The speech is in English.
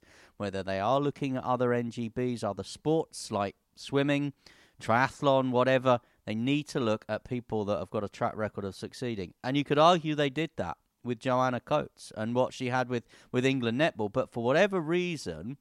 whether they are looking at other NGBs, other sports like swimming, triathlon, whatever. They need to look at people that have got a track record of succeeding. And you could argue they did that with joanna coates and what she had with, with england netball but for whatever reason